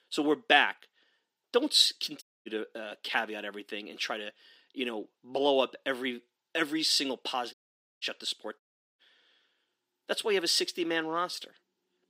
So we're back. Don't continue to uh, caveat everything and try to you know, blow up every, every single positive shut the sport That's why you have a 60 man roster.